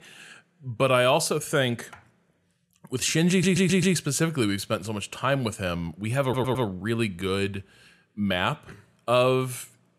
but I also think with Shinji specifically we've spent so much time with him we have a really good map of...